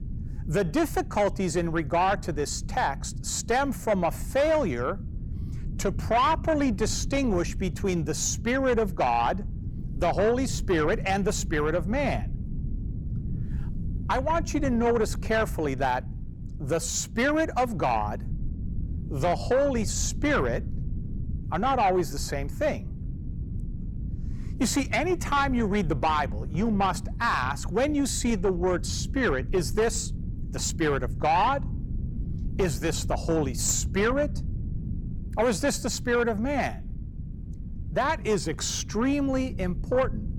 The difficulties in regard to this text stem from a failure to properly distinguish between the Spirit of God, the Holy Spirit, and the Spirit of man. I want you to notice carefully that the Spirit of God, the Holy Spirit are not always the same thing. You see, anytime you read the Bible, you must ask when you see the word Spirit, is this the Spirit of God? Is this the Holy Spirit? Or is this the Spirit of man? That is extremely important.